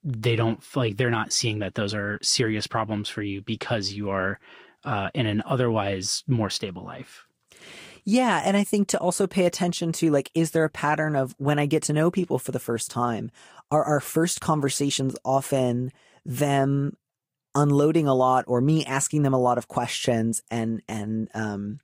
they don't like they're not seeing that those are serious problems for you because you are uh, in an otherwise more stable life yeah and i think to also pay attention to like is there a pattern of when i get to know people for the first time are our first conversations often them unloading a lot or me asking them a lot of questions and and um